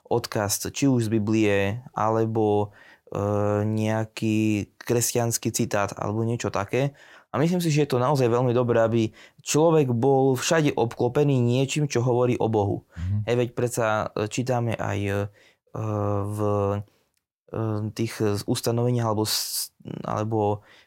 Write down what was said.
odkaz, či už z Biblie, alebo e, nejaký kresťanský citát, alebo niečo také. A myslím si, že je to naozaj veľmi dobré, aby človek bol všade obklopený niečím, čo hovorí o Bohu. Mm-hmm. Hej, veď predsa čítame aj e, v tých z ustanovenia alebo, alebo